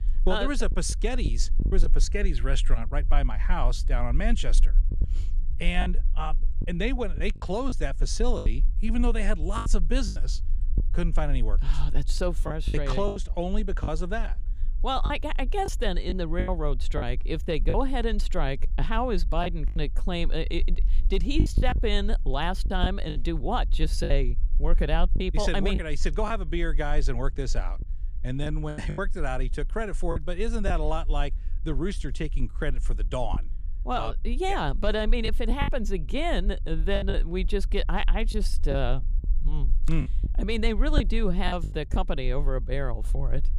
Well, uh, there was a Paschetti's. There was a Paschetti's restaurant right by my house down on Manchester. And... Uh, and they went. They closed that facility, even though they had lots of business. Couldn't find any workers. Oh, that's so frustrating. They closed only because of that. Well, I, I guess then in the railroad strike, if they go ahead and strike, how is Biden going to claim? Uh, it, did he step in last time and do what? Just say work it out, people. Said, I work mean, it he said go have a beer, guys, and work this out. And then when they worked it out, he took credit for it. But isn't that a lot like the rooster taking credit for the dawn? well uh, yeah, yeah but i mean if it happens again then we just get i, I just uh, hmm. mm. i mean they really do have the company over a barrel for it